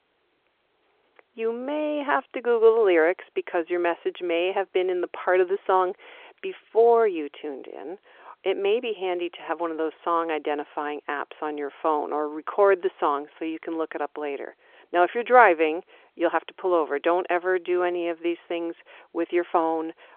You may have to Google the lyrics because your message may have been in the part of the song before you tuned in. It may be handy to have one of those song identifying apps on your phone or record the song so you can look it up later. Now, if you're driving, you'll have to pull over. Don't ever do any of these things with your phone